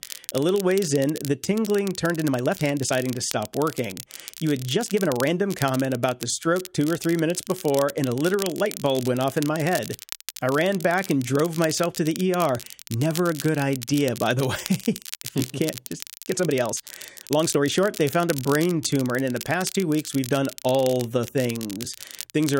A little ways in, the tingling turned into my left hand deciding to stop working. You had just given a random comment about the stroke two or three minutes before, and a literal light bulb went off in my head. I ran back and drove myself to the ER. Never a good idea, by the way. If you can't, just get somebody else. Long story short, they found a brain tumor, and in the past two weeks, we've done all the things. Things